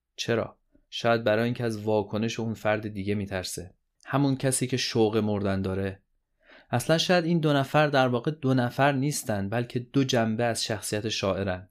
چرا شاید برای اینکه از واکنش و اون فرد دیگه میترسه همون کسی که شوق مردن داره اصلا شاید این دو نفر در واقع دو نفر نیستند بلکه دو جنبه از شخصیت شاعرن